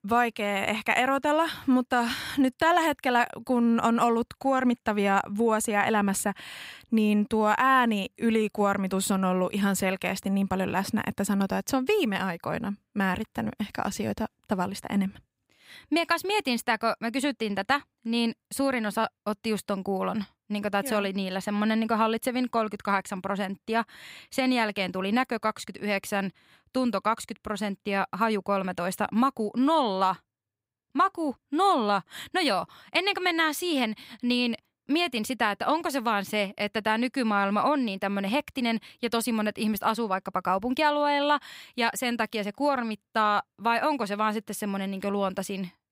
vaikea ehkä erotella, mutta nyt tällä hetkellä, kun on ollut kuormittavia vuosia elämässä, niin tuo ääni-ylikuormitus on ollut ihan selkeästi niin paljon läsnä, että sanotaan, että se on viime aikoina määrittänyt ehkä asioita tavallista enemmän. Miekas mietin sitä, kun me kysyttiin tätä, niin suurin osa otti just ton kuulon. Niin kata, että se oli niillä sellainen niin hallitsevin 38 prosenttia. Sen jälkeen tuli näkö 29, tunto 20 prosenttia, haju 13, maku 0. Maku 0. No joo, ennen kuin mennään siihen, niin. Mietin sitä, että onko se vaan se, että tämä nykymaailma on niin tämmöinen hektinen ja tosi monet ihmiset asuu vaikkapa kaupunkialueella. Ja sen takia se kuormittaa. Vai onko se vaan sitten semmoinen niin luontaisin